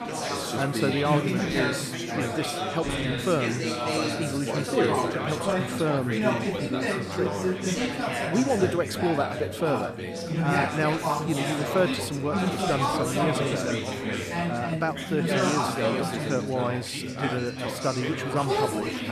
And so the argument is you know, this helps to confirm evolutionary theory. it c- helps to confirm the evolutionary tree. we wanted to explore that a bit further. Uh, now, you know, you referred to some work that was done some years ago. Uh, about 30 years ago, dr. kurt wise did a, a study which was unpublished